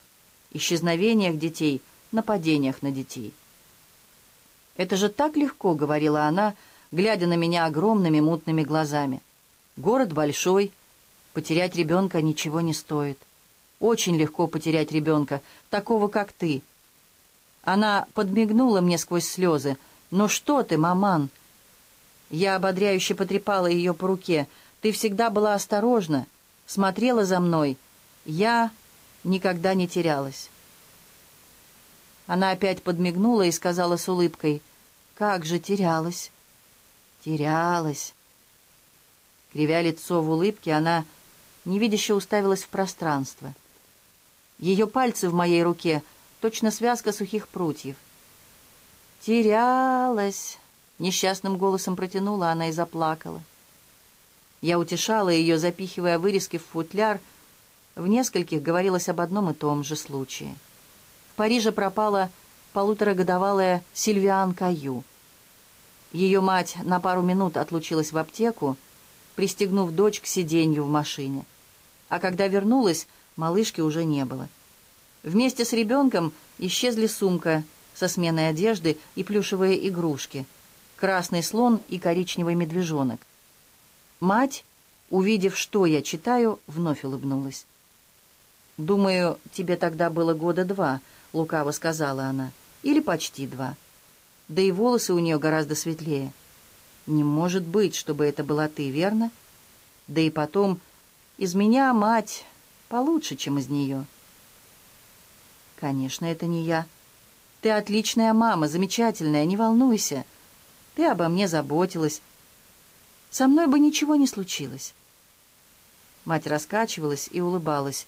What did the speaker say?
исчезновениях детей, нападениях на детей. «Это же так легко», — говорила она, глядя на меня огромными мутными глазами. «Город большой», — Потерять ребенка ничего не стоит. Очень легко потерять ребенка, такого, как ты. Она подмигнула мне сквозь слезы. «Ну что ты, маман?» Я ободряюще потрепала ее по руке. «Ты всегда была осторожна, смотрела за мной. Я никогда не терялась». Она опять подмигнула и сказала с улыбкой, «Как же терялась!» «Терялась!» Кривя лицо в улыбке, она невидяще уставилась в пространство. Ее пальцы в моей руке — точно связка сухих прутьев. «Терялась!» — несчастным голосом протянула она и заплакала. Я утешала ее, запихивая вырезки в футляр. В нескольких говорилось об одном и том же случае. В Париже пропала полуторагодовалая Сильвиан Каю. Ее мать на пару минут отлучилась в аптеку, пристегнув дочь к сиденью в машине а когда вернулась, малышки уже не было. Вместе с ребенком исчезли сумка со сменой одежды и плюшевые игрушки, красный слон и коричневый медвежонок. Мать, увидев, что я читаю, вновь улыбнулась. «Думаю, тебе тогда было года два», — лукаво сказала она, — «или почти два. Да и волосы у нее гораздо светлее. Не может быть, чтобы это была ты, верно? Да и потом, из меня, мать, получше, чем из нее. Конечно, это не я. Ты отличная мама, замечательная, не волнуйся. Ты обо мне заботилась. Со мной бы ничего не случилось. Мать раскачивалась и